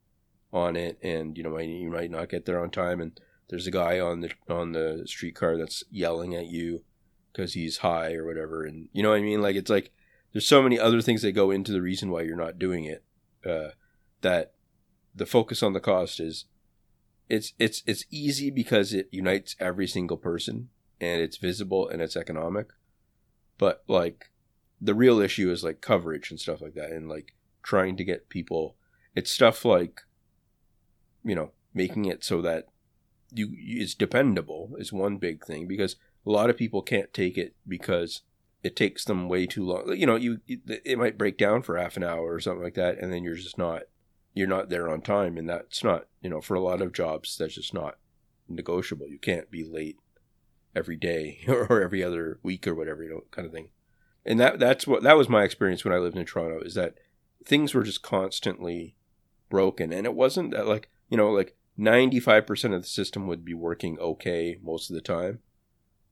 on it, and you know you might not get there on time, and there's a guy on the on the streetcar that's yelling at you because he's high or whatever, and you know what I mean? Like it's like there's so many other things that go into the reason why you're not doing it uh, that. The focus on the cost is, it's it's it's easy because it unites every single person and it's visible and it's economic, but like the real issue is like coverage and stuff like that and like trying to get people, it's stuff like, you know, making it so that you, you is dependable is one big thing because a lot of people can't take it because it takes them way too long. You know, you it might break down for half an hour or something like that and then you're just not you're not there on time and that's not you know for a lot of jobs that's just not negotiable you can't be late every day or every other week or whatever you know kind of thing and that that's what that was my experience when i lived in toronto is that things were just constantly broken and it wasn't that like you know like 95% of the system would be working okay most of the time